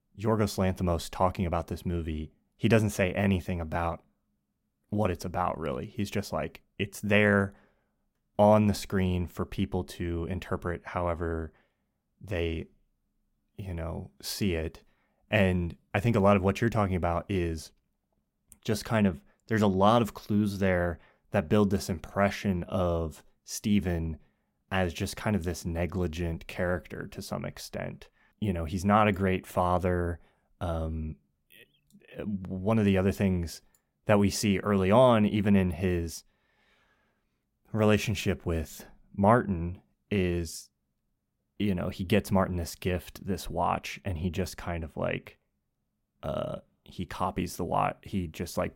Yorgos Lanthimos talking about this movie, he doesn't say anything about what it's about, really. He's just like, it's there on the screen for people to interpret however they you know see it and i think a lot of what you're talking about is just kind of there's a lot of clues there that build this impression of stephen as just kind of this negligent character to some extent you know he's not a great father um one of the other things that we see early on even in his relationship with Martin is you know he gets Martin this gift this watch and he just kind of like uh he copies the watch he just like